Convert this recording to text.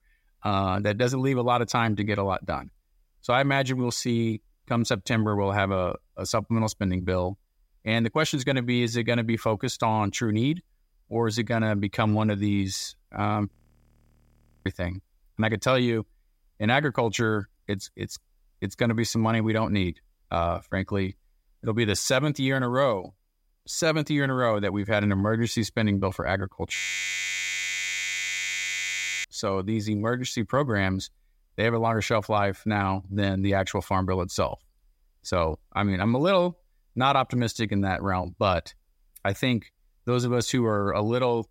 Uh, that doesn't leave a lot of time to get a lot done. So I imagine we'll see. Come September, we'll have a, a supplemental spending bill, and the question is going to be: Is it going to be focused on true need, or is it going to become one of these um, everything? And I can tell you, in agriculture, it's it's it's going to be some money we don't need. Uh, frankly, it'll be the seventh year in a row, seventh year in a row that we've had an emergency spending bill for agriculture, So these emergency programs. They have a longer shelf life now than the actual farm bill itself. so I mean I'm a little not optimistic in that realm, but I think those of us who are a little